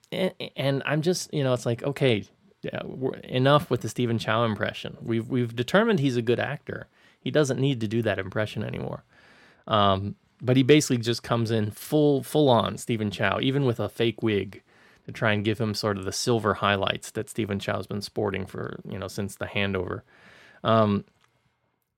and, and I'm just, you know, it's like, okay, yeah, we're, enough with the Stephen Chow impression. We've we've determined he's a good actor. He doesn't need to do that impression anymore. Um but he basically just comes in full, full on Stephen Chow, even with a fake wig, to try and give him sort of the silver highlights that Stephen Chow's been sporting for you know since the handover. Um,